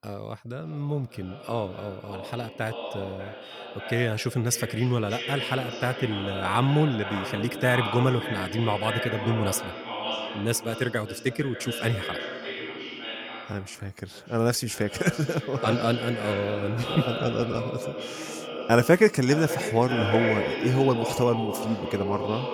واحدة ممكن آه أو أو أو الحلقة بتاعت أوكي هشوف الناس فاكرين ولا لأ الحلقة بتاعت العمو اللي بيخليك تعرب جمل واحنا قاعدين مع بعض كده بدون مناسبة الناس بقى ترجع وتفتكر وتشوف انهي حلقه انا مش فاكر انا نفسي مش فاكر ان ان ان انا فاكر اتكلمنا في حوار اللي هو ايه هو المحتوى المفيد وكده مره